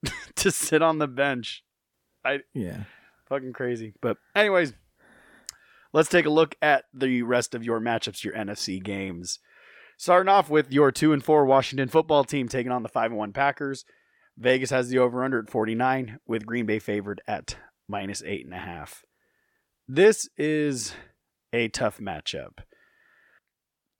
To sit on the bench, I yeah, fucking crazy. But anyways, let's take a look at the rest of your matchups, your NFC games. Starting off with your two and four Washington football team taking on the five and one Packers. Vegas has the over under at forty nine, with Green Bay favored at minus eight and a half. This is a tough matchup.